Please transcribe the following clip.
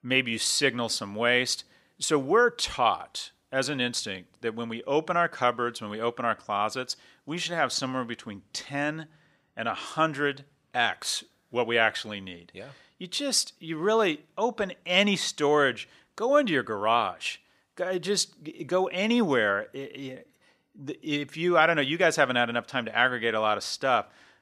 Maybe you signal some waste. So we're taught. As an instinct, that when we open our cupboards, when we open our closets, we should have somewhere between 10 and 100x what we actually need. Yeah. You just, you really open any storage, go into your garage, just go anywhere. If you, I don't know, you guys haven't had enough time to aggregate a lot of stuff,